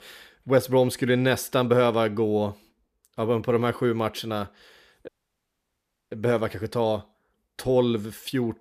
West Brom skulle nästan behöva gå, på de här sju matcherna, behöva kanske ta